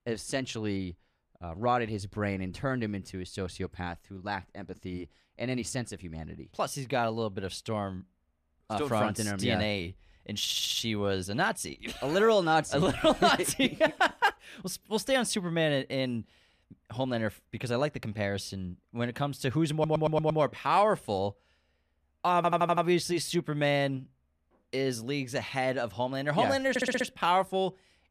essentially. Uh, rotted his brain and turned him into a sociopath who lacked empathy and any sense of humanity. Plus he's got a little bit of storm front in her DNA yeah. and she was a Nazi. A literal Nazi. a literal Nazi. We'll we'll stay on Superman and Homelander because I like the comparison. When it comes to who's more powerful, obviously Superman is leagues ahead of Homelander. Homelander's yeah. powerful,